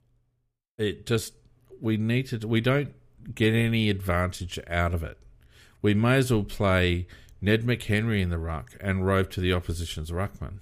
it just, we need to, we don't get any advantage out of it. we may as well play ned mchenry in the ruck and rove to the opposition's ruckman,